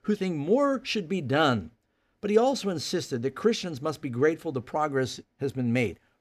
who think more should be done. But he also insisted that Christians must be grateful the progress has been made